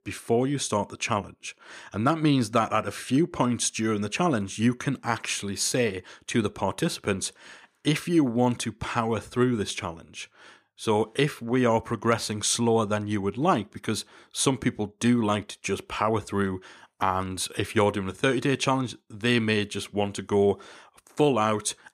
before you start the challenge. And that means that at a few points during the challenge, you can actually say to the participants, if you want to power through this challenge. So if we are progressing slower than you would like, because some people do like to just power through. And if you're doing a 30 day challenge, they may just want to go full out